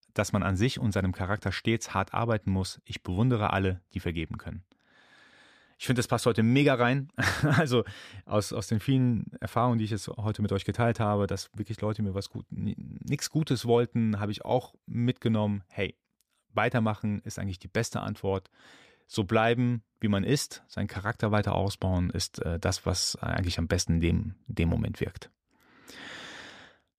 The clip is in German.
dass man an sich und seinem Charakter stets hart arbeiten muss. Ich bewundere alle, die vergeben können. Ich finde, das passt heute mega rein. Also aus, aus den vielen Erfahrungen, die ich jetzt heute mit euch geteilt habe, dass wirklich Leute mir was gut nichts Gutes wollten, habe ich auch mitgenommen. Hey, weitermachen ist eigentlich die beste Antwort. So bleiben, wie man ist, seinen Charakter weiter ausbauen, ist das, was eigentlich am besten in dem in dem Moment wirkt.